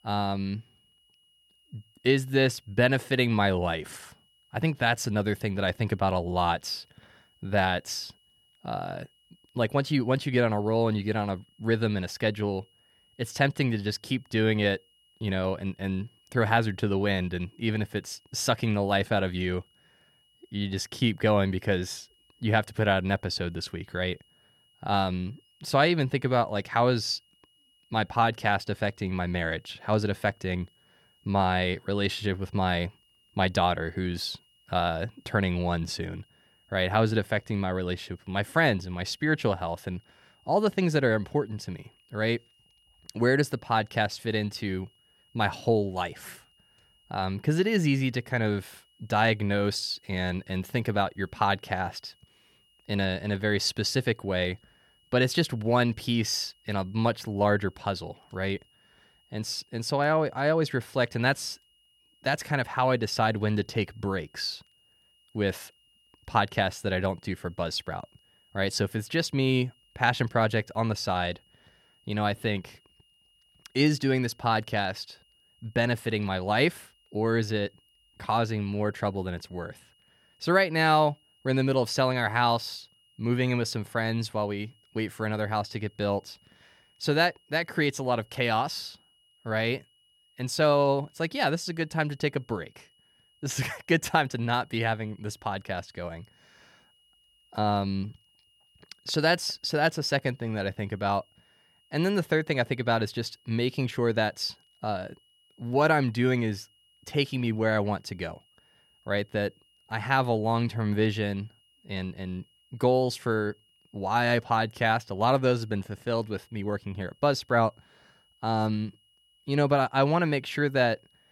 um. Is this benefiting my life? I think that's another thing that I think about a lot. That, uh, like, once you once you get on a roll and you get on a rhythm and a schedule, it's tempting to just keep doing it, you know, and and throw hazard to the wind. And even if it's sucking the life out of you, you just keep going because you have to put out an episode this week, right? Um, so I even think about like, how is my podcast affecting my marriage? How is it affecting? My relationship with my my daughter, who's uh, turning one soon, right? How is it affecting my relationship with my friends and my spiritual health and all the things that are important to me, right? Where does the podcast fit into my whole life? Because um, it is easy to kind of diagnose and and think about your podcast in a in a very specific way, but it's just one piece in a much larger puzzle, right? And, and so I always, I always reflect and that's, that's kind of how I decide when to take breaks with podcasts that I don't do for Buzzsprout, right? So if it's just me, passion project on the side, you know, I think is doing this podcast benefiting my life or is it causing more trouble than it's worth? So right now we're in the middle of selling our house, moving in with some friends while we wait for another house to get built. So that, that creates a lot of chaos right? And so it's like, yeah, this is a good time to take a break. This is a good time to not be having this podcast going. Um, so that's, so that's the second thing that I think about. And then the third thing I think about is just making sure that, uh, what I'm doing is taking me where I want to go, right? That I have a long-term vision and, and goals for why I podcast. A lot of those have been fulfilled with me working here at Buzzsprout. Um, you know, but I want to make sure that